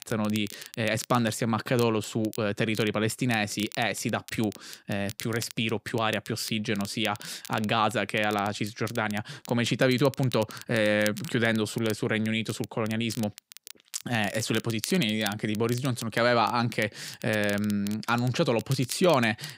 di eh, espandersi a Maccadolo su eh, territori palestinesi e si dà più, eh, più respiro, più aria, più ossigeno sia a Gaza che alla Cisgiordania. Come citavi tu, appunto, eh, chiudendo sul, sul Regno Unito, sul colonialismo. Eh, e sulle posizioni anche di Boris Johnson che aveva anche ehm, annunciato l'opposizione